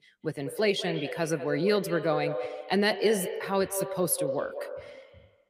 with inflation, because of where yields were going. And that is how it's supposed to work.